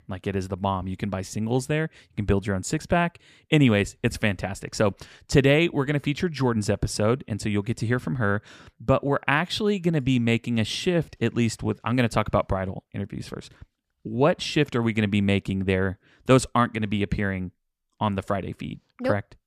like it is the bomb you can buy singles there you can build your own six-pack anyways it's fantastic so today we're going to feature jordan's episode and so you'll get to hear from her but we're actually going to be making a shift at least with i'm going to talk about bridal interviews first what shift are we going to be making there those aren't going to be appearing on the friday feed Nope. correct